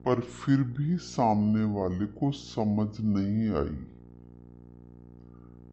पर फिर भी सामने वाले को समझ नहीं आई